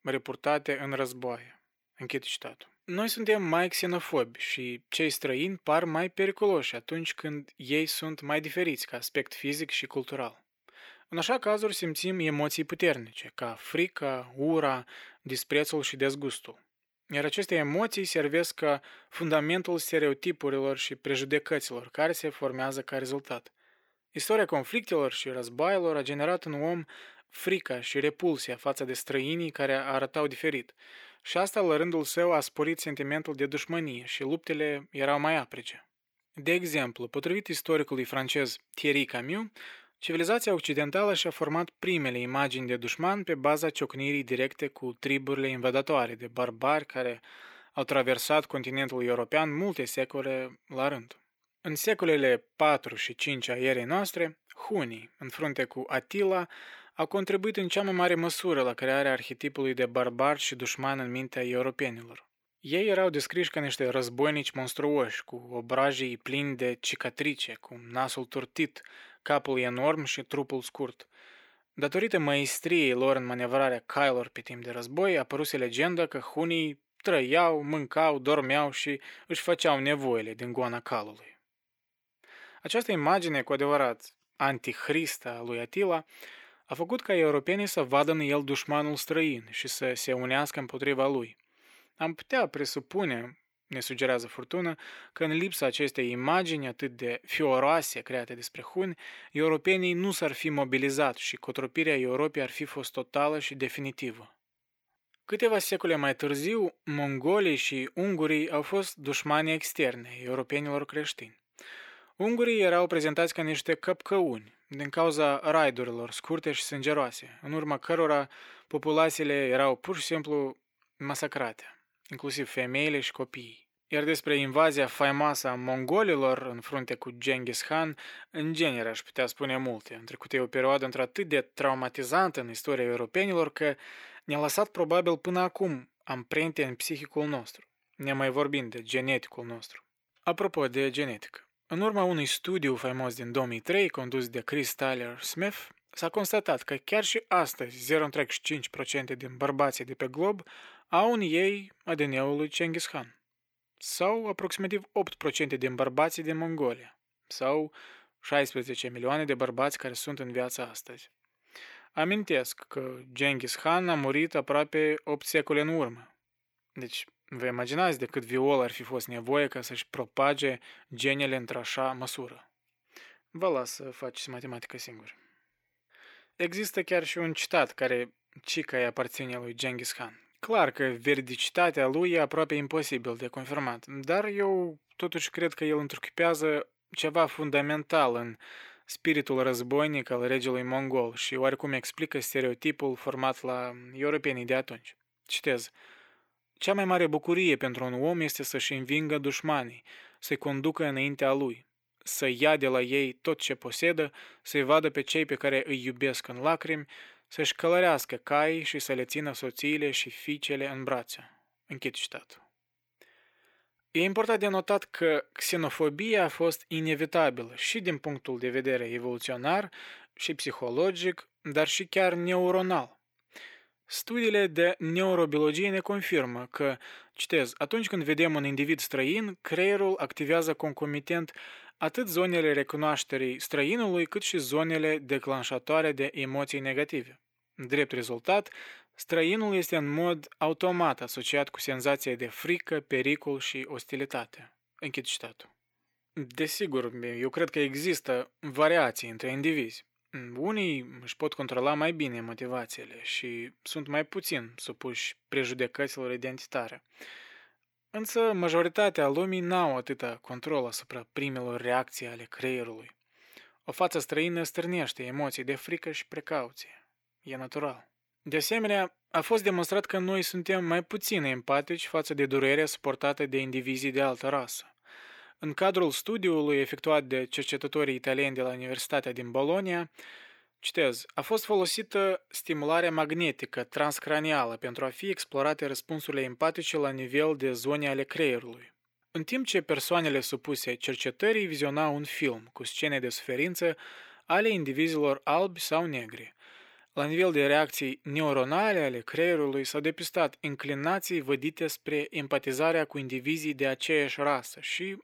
reportate în războaie. Închid citatul. Noi suntem mai xenofobi și cei străini par mai periculoși atunci când ei sunt mai diferiți ca aspect fizic și cultural. În așa cazuri simțim emoții puternice, ca frica, ura, disprețul și dezgustul. Iar aceste emoții servesc ca fundamentul stereotipurilor și prejudecăților care se formează ca rezultat. Istoria conflictelor și răzbailor a generat în om frica și repulsia față de străinii care arătau diferit. Și asta, la rândul său, a sporit sentimentul de dușmănie și luptele erau mai aprige. De exemplu, potrivit istoricului francez Thierry Camus, Civilizația occidentală și-a format primele imagini de dușman pe baza ciocnirii directe cu triburile invadatoare de barbari care au traversat continentul european multe secole la rând. În secolele 4 și 5 a erei noastre, Hunii, în frunte cu Atila, au contribuit în cea mai mare măsură la crearea arhetipului de barbar și dușman în mintea europenilor. Ei erau descriși ca niște războinici monstruoși, cu obrajii plini de cicatrice, cu nasul turtit, capul enorm și trupul scurt. Datorită maestriei lor în manevrarea cailor pe timp de război, a legenda că hunii trăiau, mâncau, dormeau și își făceau nevoile din goana calului. Această imagine cu adevărat antichrista lui Atila a făcut ca europenii să vadă în el dușmanul străin și să se unească împotriva lui. Am putea presupune ne sugerează furtună, că în lipsa acestei imagini atât de fioroase create despre Hun, europenii nu s-ar fi mobilizat și cotropirea Europei ar fi fost totală și definitivă. Câteva secole mai târziu, mongolii și ungurii au fost dușmani externe europenilor creștini. Ungurii erau prezentați ca niște căpcăuni, din cauza raidurilor scurte și sângeroase, în urma cărora populațiile erau pur și simplu masacrate, inclusiv femeile și copiii. Iar despre invazia faimoasă a mongolilor în frunte cu Genghis Khan, în genera aș putea spune multe. În trecut e o perioadă într-atât de traumatizantă în istoria europeanilor că ne-a lăsat probabil până acum amprente în psihicul nostru. Ne mai vorbim de geneticul nostru. Apropo de genetic. În urma unui studiu faimos din 2003, condus de Chris Tyler Smith, s-a constatat că chiar și astăzi 0,5% din bărbații de pe glob au în ei ADN-ul Genghis Khan sau aproximativ 8% din bărbații din Mongolia sau 16 milioane de bărbați care sunt în viața astăzi. Amintesc că Genghis Khan a murit aproape 8 secole în urmă. Deci, vă imaginați de cât viol ar fi fost nevoie ca să-și propage genele într-așa măsură. Vă las să faceți matematică singuri. Există chiar și un citat care cica aparține lui Genghis Khan clar că veridicitatea lui e aproape imposibil de confirmat, dar eu totuși cred că el întruchipează ceva fundamental în spiritul războinic al regelui mongol și oarecum explică stereotipul format la europenii de atunci. Citez. Cea mai mare bucurie pentru un om este să-și învingă dușmanii, să-i conducă înaintea lui, să ia de la ei tot ce posedă, să-i vadă pe cei pe care îi iubesc în lacrimi, să-și călărească caii și să le țină soțiile și fiicele în brațe. Închid citatul. E important de notat că xenofobia a fost inevitabilă și din punctul de vedere evoluționar și psihologic, dar și chiar neuronal. Studiile de neurobiologie ne confirmă că, citez, atunci când vedem un individ străin, creierul activează concomitent atât zonele recunoașterii străinului cât și zonele declanșatoare de emoții negative. Drept rezultat, străinul este în mod automat asociat cu senzația de frică, pericol și ostilitate. Închid citatul. Desigur, eu cred că există variații între indivizi. Unii își pot controla mai bine motivațiile și sunt mai puțin supuși prejudecăților identitare. Însă majoritatea lumii nu au atâta control asupra primelor reacții ale creierului. O față străină strânește emoții de frică și precauție e natural. De asemenea, a fost demonstrat că noi suntem mai puțin empatici față de durerea suportată de indivizii de altă rasă. În cadrul studiului efectuat de cercetătorii italieni de la Universitatea din Bologna, citez, a fost folosită stimularea magnetică transcranială pentru a fi explorate răspunsurile empatice la nivel de zone ale creierului. În timp ce persoanele supuse cercetării vizionau un film cu scene de suferință ale indivizilor albi sau negri, la nivel de reacții neuronale ale creierului s-au depistat inclinații vădite spre empatizarea cu indivizii de aceeași rasă și